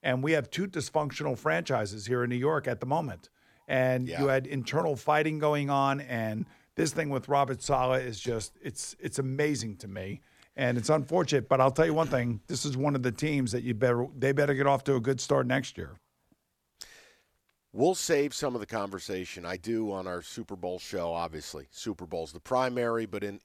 And we have two dysfunctional franchises here in New York at the moment. and yeah. you had internal fighting going on, and this thing with Robert Sala is just it's, it's amazing to me and it's unfortunate, but I'll tell you one thing, this is one of the teams that you better they better get off to a good start next year. We'll save some of the conversation. I do on our Super Bowl show, obviously. Super Bowl's the primary, but in,